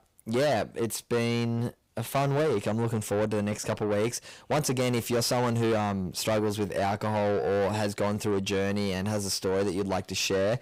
yeah, it's been. A fun week. I'm looking forward to the next couple of weeks. Once again, if you're someone who um, struggles with alcohol or has gone through a journey and has a story that you'd like to share,